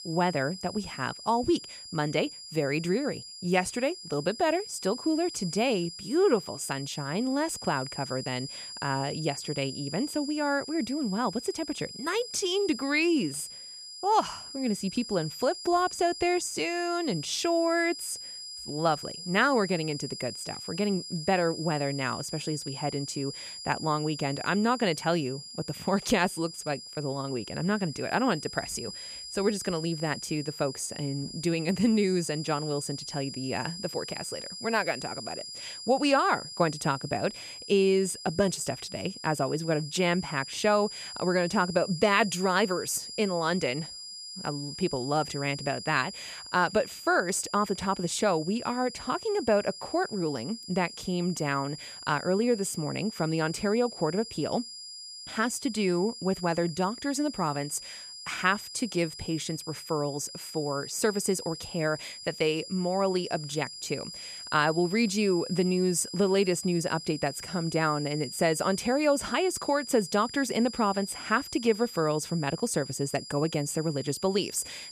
weather that we have all week. Monday very dreary. Yesterday a little bit better, still cooler. Today beautiful sunshine, less cloud cover than uh, yesterday. Even so, we are we're doing well. What's the temperature? Nineteen degrees. Oh, we're gonna see people in flip flops out there soon and shorts. Lovely. Now we're getting into the good stuff. We're getting better weather now, especially as we head into that long weekend. I'm not going to tell you what the forecast looks like for the long weekend. I'm not going to do it. I don't want to depress you. So we're just going to leave that to the folks in doing the news and John Wilson to tell you the uh, the forecast later. We're not going to talk about it. What we are going to talk about is a bunch of stuff today, as always. We've got a jam-packed show. Uh, we're going to talk about bad drivers in London people love to rant about that uh, but first off the top of the show we are talking about a court ruling that came down uh, earlier this morning from the ontario court of appeal has to do with whether doctors in the province have to give patients referrals for services or care that they morally object to. i uh, will read you the news, the latest news update that's come down, and it says ontario's highest court says doctors in the province have to give referrals for medical services that go against their religious beliefs.